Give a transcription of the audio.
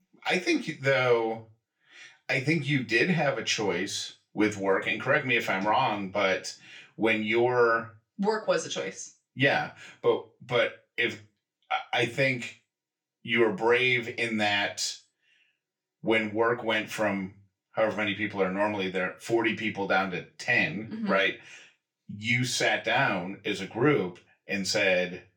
i think though i think you did have a choice with work and correct me if i'm wrong but when your work was a choice yeah but but if i think You were brave in that when work went from however many people are normally there, 40 people down to 10, Mm -hmm. right? You sat down as a group and said,